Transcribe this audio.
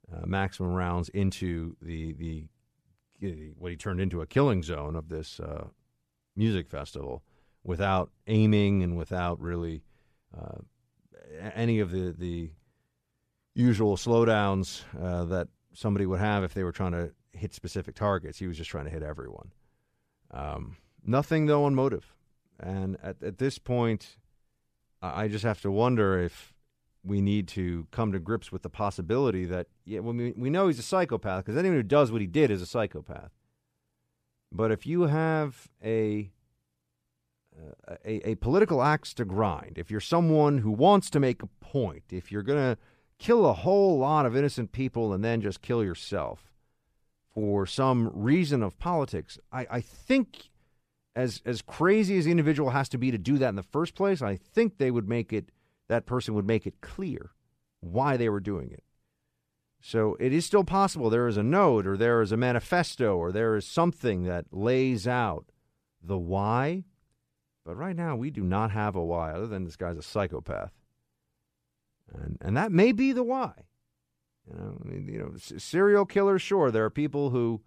uh, maximum rounds into the the what he turned into a killing zone of this uh, music festival, without aiming and without really uh, any of the the usual slowdowns uh, that somebody would have if they were trying to. Hit specific targets. He was just trying to hit everyone. Um, nothing, though, on motive. And at, at this point, I just have to wonder if we need to come to grips with the possibility that, yeah, well, we, we know he's a psychopath because anyone who does what he did is a psychopath. But if you have a, uh, a, a political axe to grind, if you're someone who wants to make a point, if you're going to kill a whole lot of innocent people and then just kill yourself. For some reason of politics, I, I think as, as crazy as the individual has to be to do that in the first place, I think they would make it, that person would make it clear why they were doing it. So it is still possible there is a note or there is a manifesto or there is something that lays out the why. But right now, we do not have a why other than this guy's a psychopath. And, and that may be the why. You know, I mean, you know serial killers sure there are people who